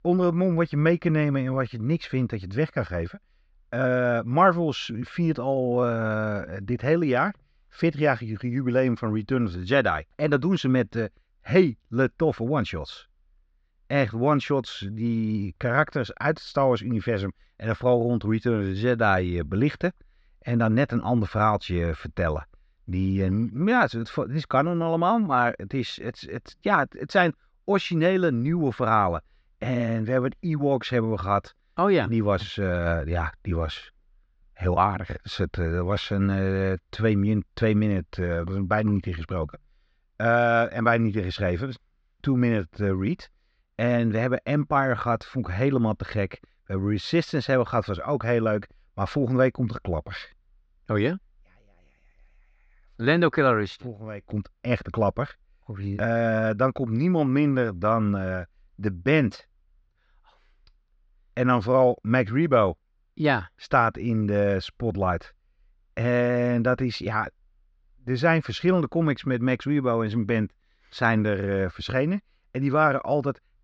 Onder het mond wat je mee kan nemen en wat je niks vindt, dat je het weg kan geven. Uh, Marvel viert al uh, dit hele jaar 40-jarige jubileum van Return of the Jedi. En dat doen ze met uh, hele toffe one-shots. Echt one-shots die karakters uit het Star Wars-universum en vooral rond Return of the Jedi belichten en dan net een ander verhaaltje vertellen. Die, ja, het is canon allemaal, maar het, is, het, het, ja, het, het zijn originele nieuwe verhalen. En we hebben het Ewoks hebben we gehad. Oh ja. Yeah. Die was, uh, ja, die was heel aardig. Dat dus was een uh, twee, min, twee minute. Dat uh, hebben bijna niet ingesproken. gesproken uh, en bijna niet in geschreven. Dus two minute uh, read. En we hebben Empire gehad, vond ik helemaal te gek. We hebben Resistance hebben gehad, was ook heel leuk. Maar volgende week komt er klapper. Oh yeah? ja, ja, ja, ja, ja? Lando Killerist. Volgende week komt echt de klapper. Uh, dan komt niemand minder dan uh, de band. En dan vooral Max Rebo. Ja. staat in de spotlight. En dat is ja, er zijn verschillende comics met Max Rebo en zijn band zijn er uh, verschenen. En die waren altijd